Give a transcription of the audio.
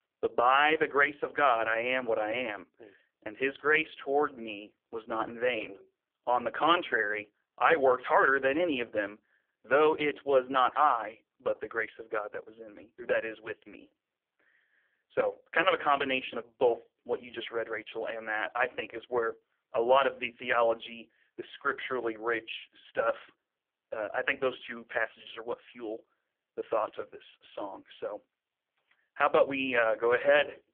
But by the grace of God, I am what I am. And his grace toward me was not in vain. On the contrary, I worked harder than any of them, though it was not I, but the grace of God that was in me, that is with me. So, kind of a combination of both what you just read Rachel and that I think is where a lot of the theology, the scripturally rich stuff, uh, I think those two passages are what fuel the thought of this song. So, how about we uh, go ahead